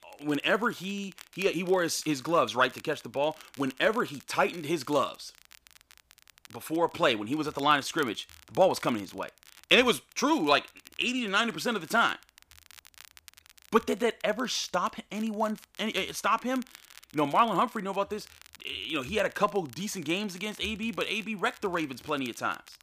whenever he he he wore his, his gloves right to catch the ball, whenever he tightened his gloves before a play when he was at the line of scrimmage, the ball was coming his way, and it was true, like eighty to ninety percent of the time. But did that ever stop anyone? Any, stop him, you know. Marlon Humphrey know about this. You know, he had a couple decent games against AB, but AB wrecked the Ravens plenty of times.